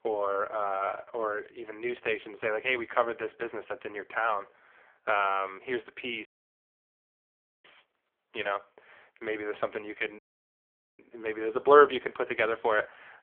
or uh, or even news stations, say like, "Hey, we covered this business that's in your town. Um, here's the piece," you know maybe there's something you can, maybe there's a blurb you can put together for it